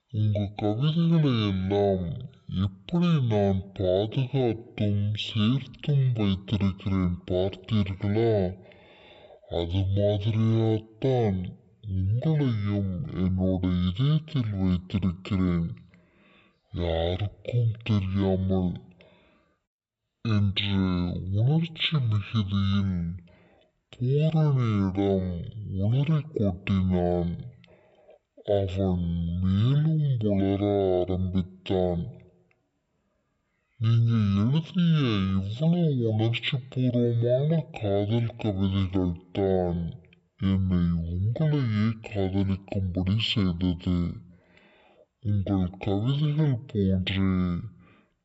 உங்கள் கவிதைகளை எல்லாம் எப்படி நான் பாதுகாத்தும் சேர்த்தும் வைத்திருக்கிறேன் பார்த்தீர்களா அது மாதிரியாகத்தான் உங்களையும் என்னோட இதயத்தில் வைத்திருக்கிறேன் யாருக்கும் தெரியாமல் என்று உணர்ச்சி மிகுதியில் பூரணியிடம் உளறிக் கொட்டினான் அவன் மேலும் உளர ஆரம்பித்தான் நீங்க எழுதிய இவ்வளவு உணர்ச்சி பூர்வமான காதல் கவிதைகள் தான் என்னை உங்களையே காதலிக்கும்படி செய்தது உங்கள் கவிதைகள் போன்றே